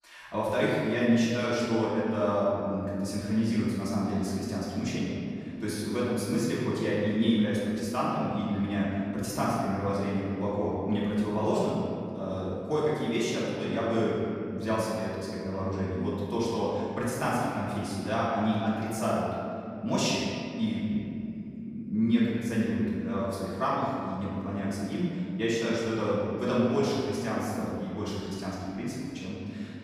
А во-вторых, я не считаю, что это как-то синхронизируется на самом деле с христианским учением. То есть в этом смысле, хоть я и не являюсь протестантом, и для меня протестантское мировоззрение глубоко мне противоположно, кое-какие вещи оттуда я бы взял себе, так сказать, на вооружение. И вот то, что протестантские конфессии, да, они отрицают мощи. И не коллекционируют их да, в своих храмах и не поклоняются им я считаю что это в этом больше христианства и больше христианских принципов чем